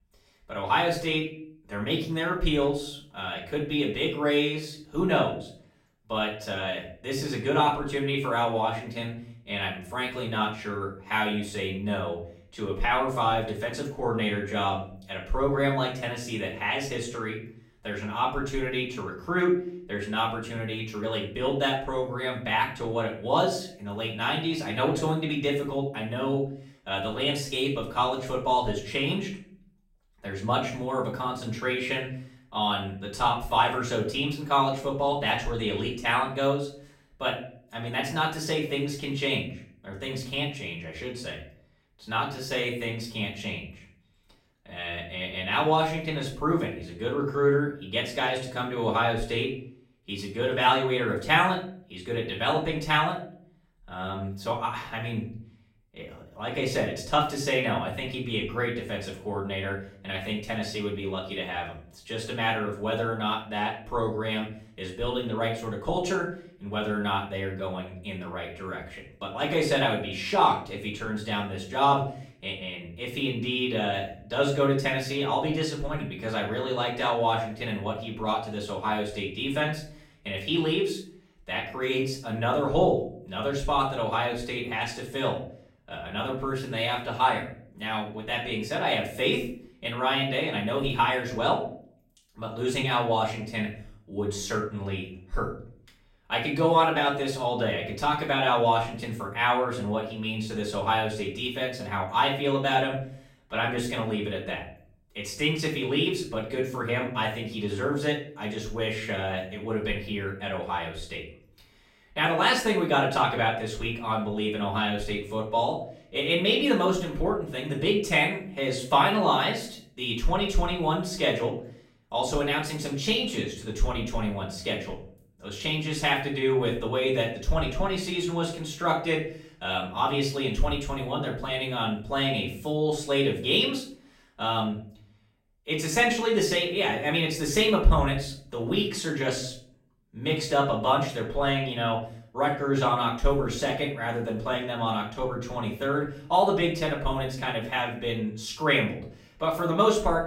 But Ohio State, they're making their appeals. Uh, it could be a big raise. Who knows? But uh, this is a good opportunity for Al Washington. And I'm frankly not sure how you say no to a Power Five defensive coordinator job at a program like Tennessee that has history. There's an opportunity to recruit, there's an opportunity to really build that program back to what it was in the late 90s. I know it's going to be difficult. I know uh, the landscape of college football has changed, there's much more of a concentration on the top five or so teams in college football. That's where the elite talent goes. I mean, that's not to say things can change, or things can't change, I should say. It's not to say things can't change. Uh, and Al Washington has proven he's a good recruiter. He gets guys to come to Ohio State. He's a good evaluator of talent, he's good at developing talent. Um, so, I, I mean, like I said, it's tough to say no. I think he'd be a great defensive coordinator, and I think Tennessee would be lucky to have him. It's just a matter of whether or not that program is building the right sort of culture. And whether or not they are going in the right direction. But like I said, I would be shocked if he turns down this job. And if he indeed uh, does go to Tennessee, I'll be disappointed because I really liked Al Washington and what he brought to this Ohio State defense. And if he leaves, that creates another hole, another spot that Ohio State has to fill, uh, another person they have to hire. Now, with that being said, I have faith in Ryan Day and I know he hires well, but losing Al Washington would certainly hurt. I could go on about this all day. I could talk about Al Washington for hours and what he means to this Ohio State defense and how I feel about him, but I'm just going to leave it at that. It stinks if he leaves, but good for him. I think he deserves it. I just wish uh, it would have been here at Ohio State. Now, the last thing we got to talk about this week on Believe in Ohio State football, and maybe the most important thing the Big Ten has finalized the 2021 schedule, also announcing some changes to the 2021 schedule. Those changes have to do with the way that the 2020 season was constructed. Um, obviously, in 2021, they're planning on playing a full slate of games. Um, it's essentially the same. Yeah, I mean, it's the same opponents. The weeks are just mixed up a bunch. They're playing, you know, Rutgers on October 2nd rather than playing them on October 23rd. All the Big Ten opponents kind of have been scrambled. But for the most part,